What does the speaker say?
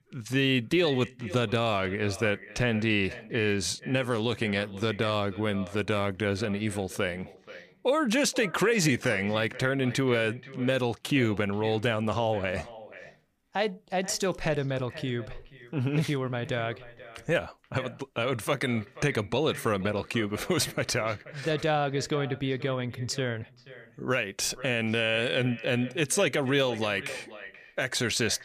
The deal with the dog is that Tendi is never looking at the dog when the dog does an evil thing, or just a crazy thing, like turn into a metal cube and roll down the hallway. I'd I'd still pet a metal cube mm-hmm. if you were my dog. Yeah, I would. I would fucking take a bullet for a metal cube if it was my dog. The dog is going to be a going concern. Right, and uh, and and it's like a real like. Exorcist